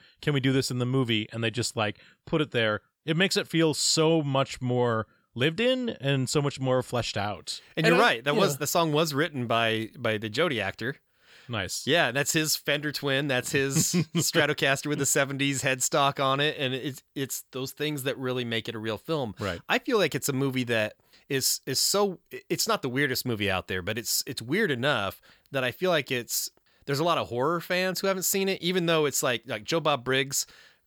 can we do this in the movie and they just like put it there. It makes it feel so much more lived in and so much more fleshed out. And, and you're I, right. That yeah. was the song was written by by the Jody actor. Nice. Yeah, that's his Fender twin. That's his Stratocaster with the 70s headstock on it. And it's it's those things that really make it a real film. Right. I feel like it's a movie that is is so it's not the weirdest movie out there, but it's it's weird enough that I feel like it's there's a lot of horror fans who haven't seen it, even though it's like like Joe Bob Briggs.